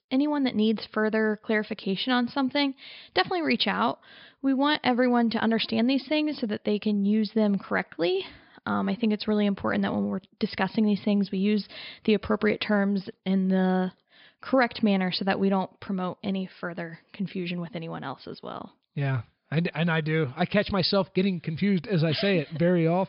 anyone that needs further clarification on something, definitely reach out. We want everyone to understand these things so that they can use them correctly. Um, I think it's really important that when we're discussing these things, we use the appropriate terms in the correct manner so that we don't promote any further confusion with anyone else as well. Yeah, and I do. I catch myself getting confused as I say it very